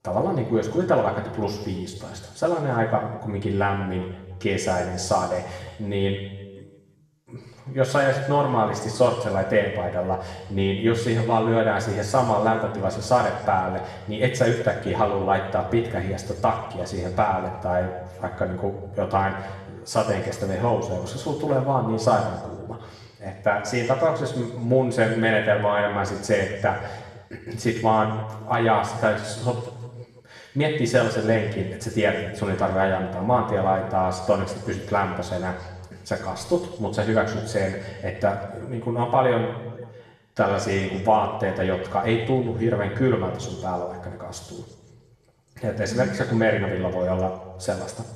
Tavallaan niin kuin jos kuvitellaan vaikka että plus 15, sellainen aika kumminkin lämmin kesäinen sade, niin jos sä normaalisti sortsella ja teepaidalla, niin jos siihen vaan lyödään siihen samaan lämpötilassa sade päälle, niin et sä yhtäkkiä halua laittaa pitkähiästä takkia siihen päälle tai vaikka niin kuin jotain sateen kestäviä housuja, koska sulla tulee vaan niin sairaan kuuma. Siinä tapauksessa mun se menetelmä on enemmän sit se, että sitten vaan ajaa tai so, so, miettii sellaisen lenkin, että sä tiedät, että sun ei tarvitse ajaa mitään maantielaitaa, sä todennäköisesti pysyt lämpösenä, sä kastut, mutta sä hyväksyt sen, että niin kun on paljon tällaisia niin kun vaatteita, jotka ei tunnu hirveän kylmältä sun päällä, vaikka ne kastuu. Et esimerkiksi mm-hmm. kun Merinavilla voi olla sellaista,